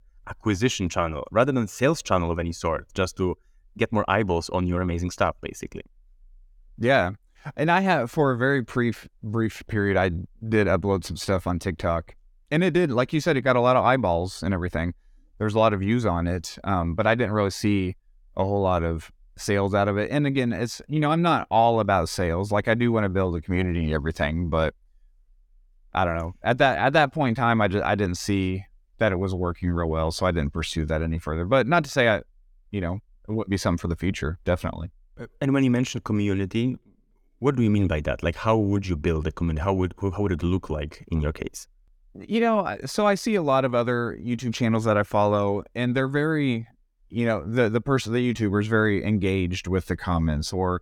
acquisition channel rather than a sales channel of any sort, just to get more eyeballs on your amazing stuff, basically. Yeah. And I have for a very brief brief period I did upload some stuff on TikTok. And it did. Like you said, it got a lot of eyeballs and everything. There's a lot of views on it. Um, but I didn't really see a whole lot of sales out of it. And again, it's you know, I'm not all about sales. Like I do want to build a community and everything, but I don't know. At that at that point in time I just I didn't see that it was working real well, so I didn't pursue that any further. But not to say I you know, it would be something for the future, definitely. And when you mentioned community what do you mean by that? Like how would you build a comment how would how would it look like in your case? You know, so I see a lot of other YouTube channels that I follow and they're very, you know, the the person the YouTuber is very engaged with the comments or